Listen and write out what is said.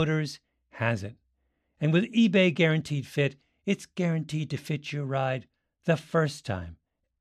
has it. And with eBay Guaranteed Fit, it's guaranteed to fit your ride the first time,